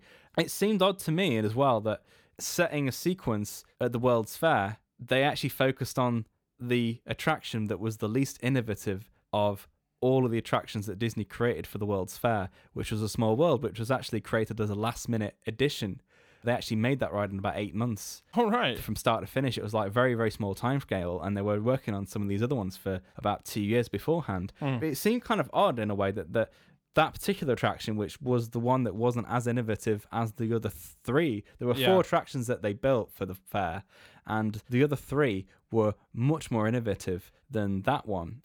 It seemed odd to me as well that setting a sequence at the World's Fair, they actually focused on the attraction that was the least innovative of all of the attractions that Disney created for the World's Fair, which was A Small World, which was actually created as a last minute addition. They actually made that ride in about eight months. Oh, right. From start to finish, it was like a very, very small time scale. And they were working on some of these other ones for about two years beforehand. Mm. But it seemed kind of odd in a way that, that that particular attraction, which was the one that wasn't as innovative as the other three, there were yeah. four attractions that they built for the fair. And the other three were much more innovative than that one.